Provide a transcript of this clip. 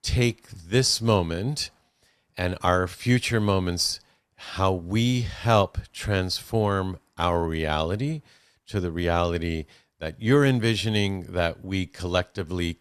take this moment and our future moments how we help transform our reality to the reality that you're envisioning that we collectively